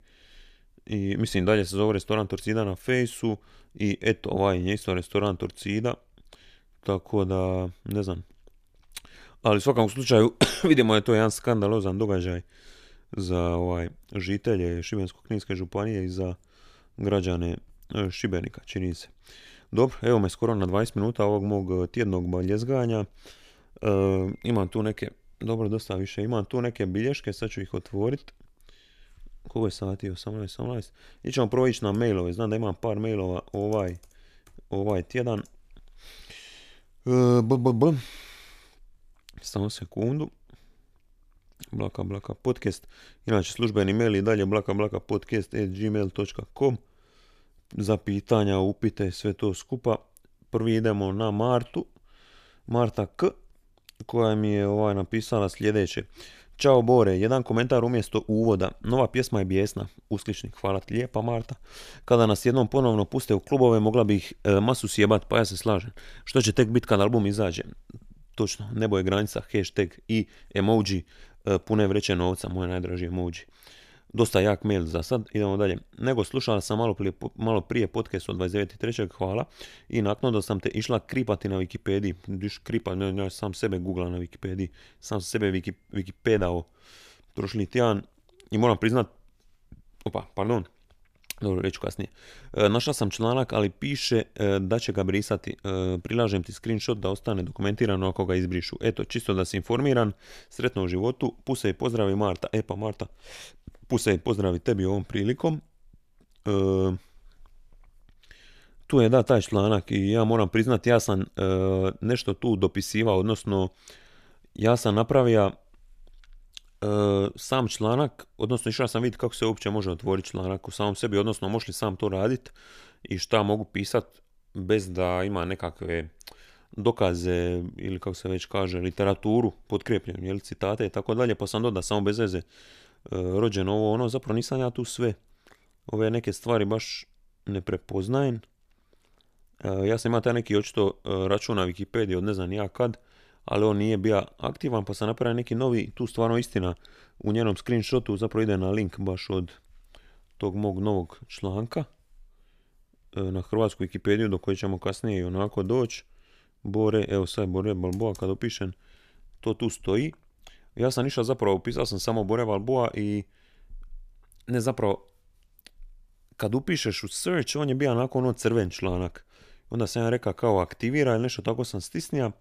i mislim dalje se zove restoran Torcida na Fejsu i eto ovaj je isto restoran Torcida tako da ne znam ali svakom slučaju vidimo je to jedan skandalozan događaj za ovaj žitelje Šibenskog kninske županije i za građane Šibenika, čini se. Dobro, evo me skoro na 20 minuta ovog mog tjednog baljezganja. E, imam tu neke, dobro, dosta više, imam tu neke bilješke, sad ću ih otvoriti. Koliko je sati? 18, 18. Ićemo prvo ići na mailove, znam da imam par mailova ovaj, ovaj tjedan. E, b samo sekundu. Blaka blaka podcast. Inače službeni mail i dalje blaka blaka podcast at gmail.com za pitanja, upite i sve to skupa. Prvi idemo na Martu. Marta K. Koja mi je ovaj napisala sljedeće. Ćao Bore, jedan komentar umjesto uvoda. Nova pjesma je bijesna. Uslični, hvala ti lijepa Marta. Kada nas jednom ponovno puste u klubove, mogla bih bi masu sjebat, pa ja se slažem. Što će tek bit kad album izađe? točno, nebo je granica, hashtag i emoji, uh, pune vreće novca, moje najdraži emoji. Dosta jak mail za sad, idemo dalje. Nego slušala sam malo prije, malo prije podcast od 29.3. hvala. I natno da sam te išla kripati na Wikipediji. Diš kripa ne, ne, sam sebe googla na Wikipediji. Sam sebe Wiki, Wikipedao prošli tijan. I moram priznat, opa, pardon, dobro, ću kasnije. E, Našao sam članak, ali piše e, da će ga brisati. E, prilažem ti screenshot da ostane dokumentirano ako ga izbrišu. Eto, čisto da se informiran, sretno u životu. Puse i pozdravi Marta. E Marta, puse i pozdravi tebi ovom prilikom. E, tu je da taj članak i ja moram priznati, ja sam e, nešto tu dopisiva, odnosno ja sam napravio sam članak, odnosno išao sam vidjeti kako se uopće može otvoriti članak u samom sebi, odnosno može li sam to raditi i šta mogu pisati bez da ima nekakve dokaze ili kako se već kaže literaturu pod ili citate i tako dalje, pa sam doda samo bez veze rođeno ovo ono, zapravo nisam ja tu sve ove neke stvari baš ne prepoznajem. Ja sam imao taj neki očito račun na Wikipediji od ne znam ja kad, ali on nije bio aktivan pa sam napravio neki novi, tu stvarno istina, u njenom screenshotu zapravo ide na link baš od tog mog novog članka na hrvatsku wikipediju do koje ćemo kasnije onako doć. Bore, evo sad je Bore Balboa kad upišem, to tu stoji. Ja sam išao zapravo, upisao sam samo Bore Balboa i ne zapravo, kad upišeš u search on je bio onako ono crven članak. Onda sam ja rekao kao aktivira ili nešto tako sam stisnija